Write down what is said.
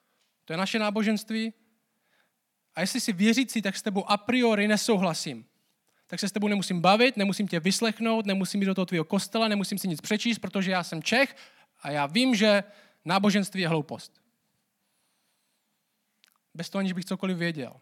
to je naše náboženství. A jestli si věřící, tak s tebou a priori nesouhlasím tak se s tebou nemusím bavit, nemusím tě vyslechnout, nemusím jít do toho tvého kostela, nemusím si nic přečíst, protože já jsem Čech a já vím, že náboženství je hloupost. Bez toho, aniž bych cokoliv věděl.